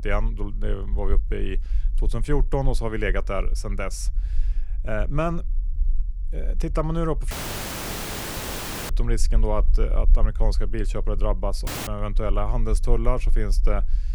igen. Då, det var vi uppe i 2014 och så har vi legat där sedan dess. Eh, men eh, tittar man nu då på försäljningen förutom risken då att, att amerikanska bilköpare drabbas eventuella handelstullar så finns det